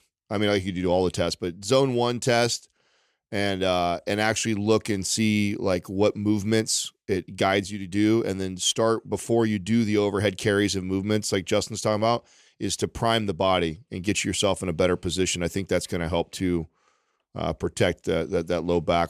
I mean, I could do all the tests, but zone one test. And uh, and actually look and see like what movements it guides you to do, and then start before you do the overhead carries and movements. Like Justin's talking about, is to prime the body and get yourself in a better position. I think that's going to help to uh, protect the, the, that low